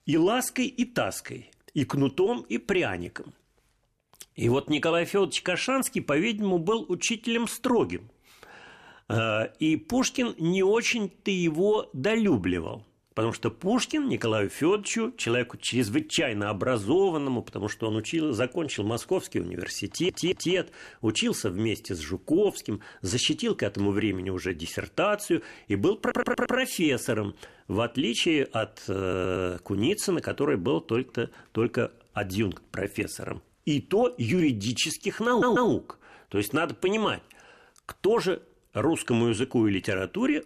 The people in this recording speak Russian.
и лаской, и таской, и кнутом, и пряником. И вот Николай Федорович Кашанский, по-видимому, был учителем строгим. И Пушкин не очень-то его долюбливал. Потому что Пушкин Николаю Федоровичу человеку чрезвычайно образованному, потому что он учил, закончил Московский университет, учился вместе с Жуковским, защитил к этому времени уже диссертацию и был профессором, в отличие от э, Куницына, который был только адъюнкт-профессором. И то юридических наук. То есть надо понимать, кто же русскому языку и литературе